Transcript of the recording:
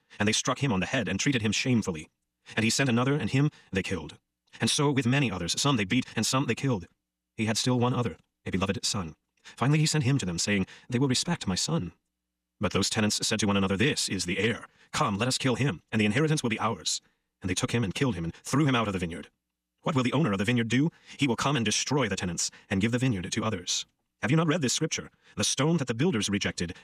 and they struck him on the head and treated him shamefully. And he sent another, and him they killed. And so with many others, some they beat and some they killed. He had still one other, a beloved son. Finally he sent him to them, saying, They will respect my son. But those tenants said to one another, This is the heir. Come, let us kill him, and the inheritance will be ours. And they took him and killed him, and threw him out of the vineyard. What will the owner of the vineyard do? He will come and destroy the tenants, and give the vineyard to others. Have you not read this scripture? The stone that the builders rejected